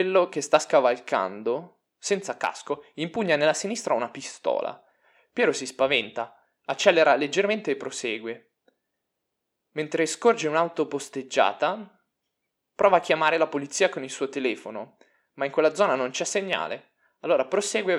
che sta scavalcando, senza casco, impugna nella sinistra una pistola. Piero si spaventa, accelera leggermente e prosegue. Mentre scorge un'auto posteggiata, prova a chiamare la polizia con il suo telefono, ma in quella zona non c'è segnale. Allora prosegue